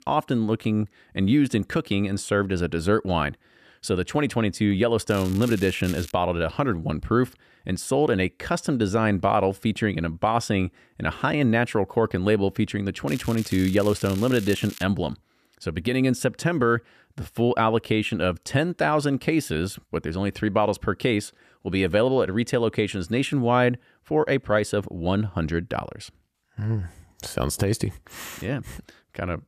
often looking and used in cooking and served as a dessert wine. So, the 2022 Yellowstone Limited Edition is bottled at 101 proof and sold in a custom designed bottle featuring an embossing and a high end natural cork and label featuring the 2022 Yellowstone Limited Edition emblem. So, beginning in September, the full allocation of 10,000 cases, but there's only three bottles per case, will be available at retail locations nationwide for a price of $100. Mm, sounds tasty. Yeah. Kind of